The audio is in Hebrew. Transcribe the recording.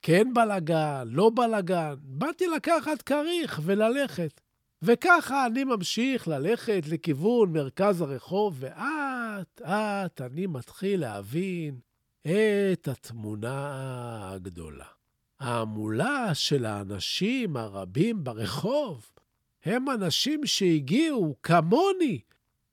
כן בלאגן, לא בלאגן, באתי לקחת כריך וללכת. וככה אני ממשיך ללכת לכיוון מרכז הרחוב, ואט-אט אני מתחיל להבין את התמונה הגדולה. ההמולה של האנשים הרבים ברחוב הם אנשים שהגיעו כמוני